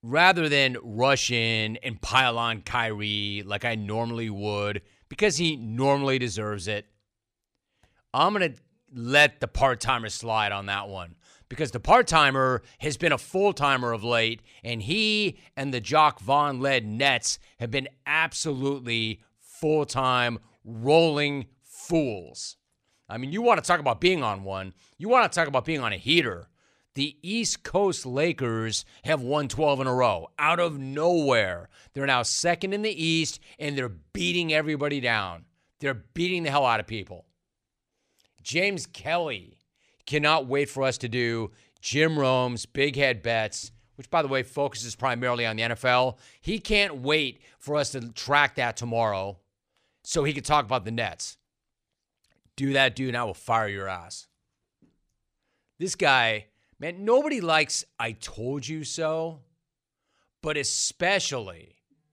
rather than rush in and pile on Kyrie like I normally would, because he normally deserves it, I'm gonna let the part-timer slide on that one. Because the part-timer has been a full-timer of late, and he and the Jock Vaughn led Nets have been absolutely. Full time rolling fools. I mean, you want to talk about being on one. You want to talk about being on a heater. The East Coast Lakers have won 12 in a row out of nowhere. They're now second in the East and they're beating everybody down. They're beating the hell out of people. James Kelly cannot wait for us to do Jim Rome's big head bets, which, by the way, focuses primarily on the NFL. He can't wait for us to track that tomorrow. So he could talk about the Nets. Do that, dude, and I will fire your ass. This guy, man, nobody likes I told you so, but especially,